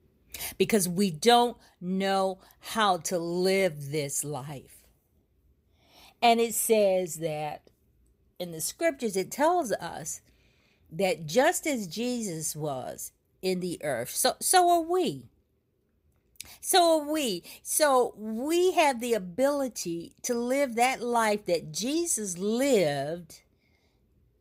because we don't know how to live this life. And it says that in the scriptures it tells us that just as Jesus was in the earth, so so are we so are we so we have the ability to live that life that jesus lived